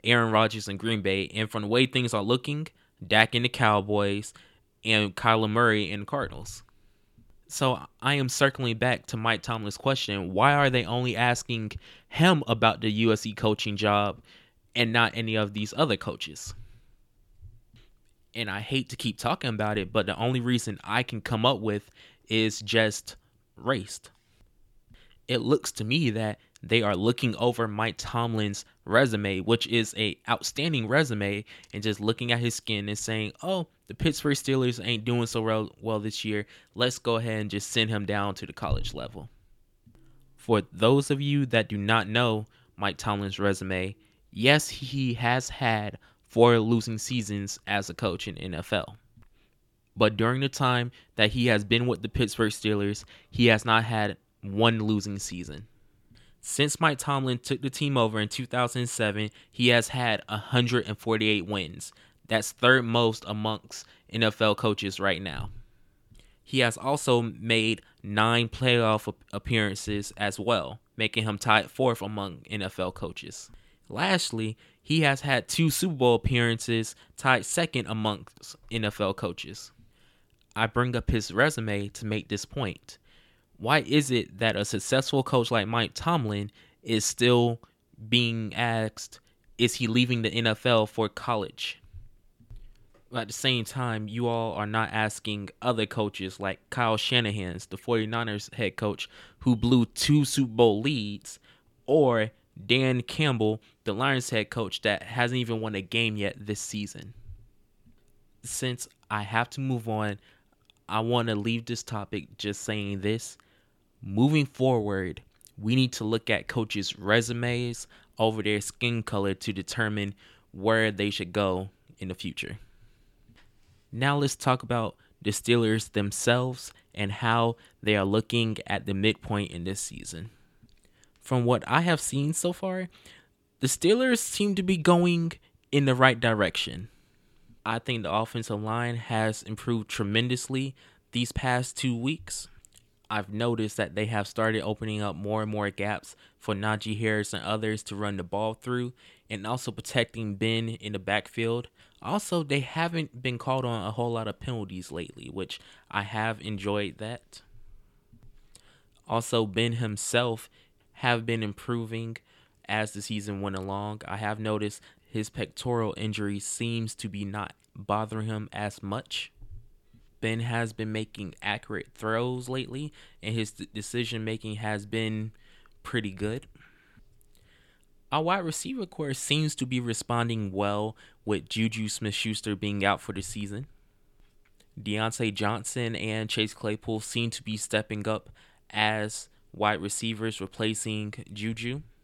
Aaron Rodgers and Green Bay, and from the way things are looking, Dak and the Cowboys, and Kyla Murray and Cardinals. So I am circling back to Mike Tomlin's question: Why are they only asking him about the USC coaching job, and not any of these other coaches? And I hate to keep talking about it, but the only reason I can come up with is just raced. It looks to me that they are looking over Mike Tomlin's resume, which is a outstanding resume, and just looking at his skin and saying, oh, the Pittsburgh Steelers ain't doing so well this year. Let's go ahead and just send him down to the college level. For those of you that do not know Mike Tomlin's resume, yes, he has had. Four losing seasons as a coach in NFL, but during the time that he has been with the Pittsburgh Steelers, he has not had one losing season. Since Mike Tomlin took the team over in 2007, he has had 148 wins. That's third most amongst NFL coaches right now. He has also made nine playoff appearances as well, making him tied fourth among NFL coaches. Lastly, he has had two Super Bowl appearances, tied second amongst NFL coaches. I bring up his resume to make this point. Why is it that a successful coach like Mike Tomlin is still being asked, is he leaving the NFL for college? But at the same time, you all are not asking other coaches like Kyle Shanahans, the 49ers head coach who blew two Super Bowl leads, or Dan Campbell, the Lions head coach, that hasn't even won a game yet this season. Since I have to move on, I want to leave this topic just saying this. Moving forward, we need to look at coaches' resumes over their skin color to determine where they should go in the future. Now, let's talk about the Steelers themselves and how they are looking at the midpoint in this season. From what I have seen so far, the Steelers seem to be going in the right direction. I think the offensive line has improved tremendously these past two weeks. I've noticed that they have started opening up more and more gaps for Najee Harris and others to run the ball through, and also protecting Ben in the backfield. Also, they haven't been called on a whole lot of penalties lately, which I have enjoyed that. Also, Ben himself. Have been improving as the season went along. I have noticed his pectoral injury seems to be not bothering him as much. Ben has been making accurate throws lately and his th- decision making has been pretty good. Our wide receiver course seems to be responding well with Juju Smith Schuster being out for the season. Deontay Johnson and Chase Claypool seem to be stepping up as white receivers replacing Juju.